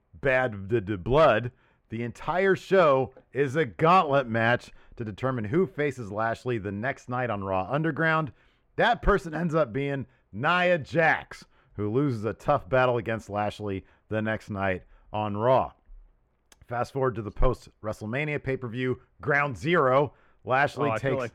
Bad d- d- Blood. The entire show is a gauntlet match to determine who faces Lashley the next night on Raw Underground. That person ends up being Nia Jax. Who loses a tough battle against Lashley the next night on Raw. Fast forward to the post WrestleMania pay-per-view. Ground Zero. Lashley oh, I takes feel